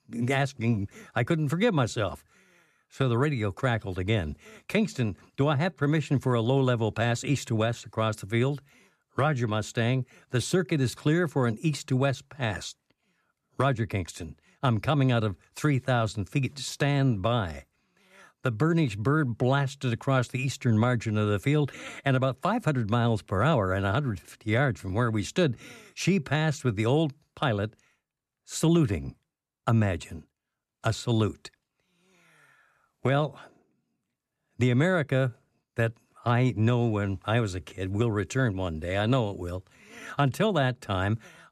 asking. i couldn't forgive myself." so the radio crackled again: "kingston, do i have permission for a low level pass east to west across the field?" "roger, mustang, the circuit is clear for an east to west pass." "roger, kingston, i'm coming out of 3,000 feet. stand by." The burnished bird blasted across the eastern margin of the field, and about 500 miles per hour and a 150 yards from where we stood, she passed with the old pilot saluting. Imagine a salute. Well, the America that I know when I was a kid will return one day. I know it will. Until that time,